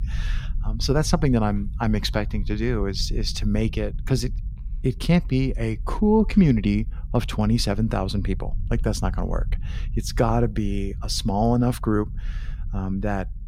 Um, so that's something that I'm I'm expecting to do is is to make it because it it can't be a cool community of twenty seven thousand people. Like that's not going to work. It's got to be a small enough group um, that